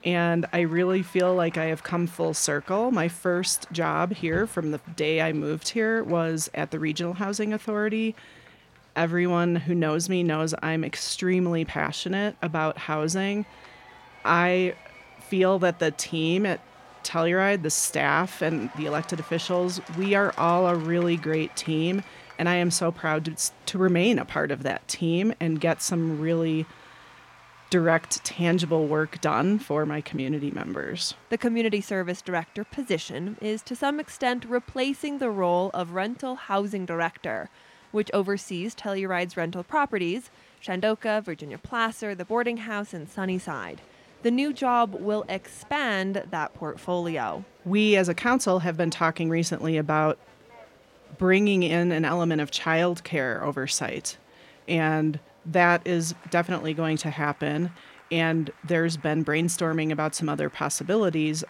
and I really feel like I have come full circle. My first job here from the day I moved here was at the Regional Housing Authority. Everyone who knows me knows I'm extremely passionate about housing. I feel that the team at Telluride, the staff and the elected officials, we are all a really great team. And I am so proud to, to remain a part of that team and get some really Direct tangible work done for my community members. The community service director position is, to some extent, replacing the role of rental housing director, which oversees Telluride's rental properties: Shandoka, Virginia Placer, the boarding house, and Sunnyside. The new job will expand that portfolio. We, as a council, have been talking recently about bringing in an element of child care oversight, and. That is definitely going to happen. And there's been brainstorming about some other possibilities